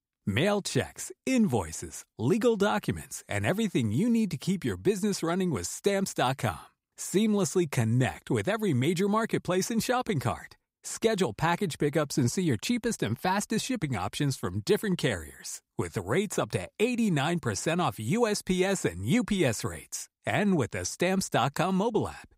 Mail checks, invoices, legal documents, and everything you need to keep your business running with Stamps.com seamlessly connect with every major marketplace and shopping cart. Schedule package pickups and see your cheapest and fastest shipping options from different carriers. With rates up to 89% off USPS and UPS rates. And with the Stamps.com mobile app,